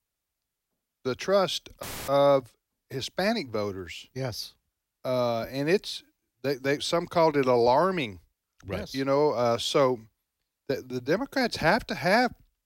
the trust of hispanic voters yes uh and it's they, they some called it alarming right you know uh so the, the democrats have to have